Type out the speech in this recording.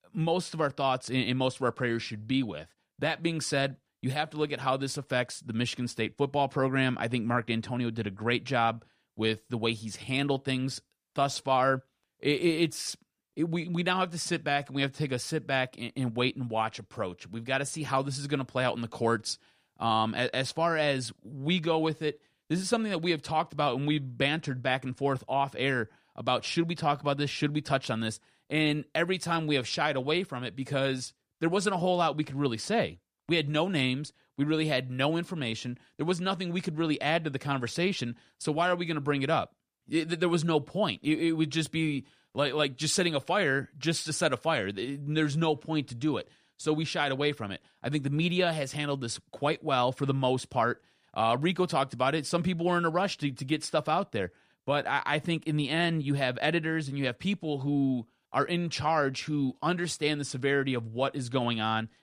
most of our thoughts and, and most of our prayers should be with that being said you have to look at how this affects the michigan state football program i think mark antonio did a great job with the way he's handled things thus far it, it, it's it, we, we now have to sit back and we have to take a sit back and, and wait and watch approach we've got to see how this is going to play out in the courts um, as far as we go with it, this is something that we have talked about and we've bantered back and forth off air about should we talk about this, should we touch on this? And every time we have shied away from it because there wasn't a whole lot we could really say. We had no names, we really had no information. There was nothing we could really add to the conversation. So why are we gonna bring it up? It, there was no point. It, it would just be like like just setting a fire just to set a fire. There's no point to do it. So we shied away from it. I think the media has handled this quite well for the most part. Uh, Rico talked about it. Some people were in a rush to, to get stuff out there. But I, I think in the end, you have editors and you have people who are in charge who understand the severity of what is going on.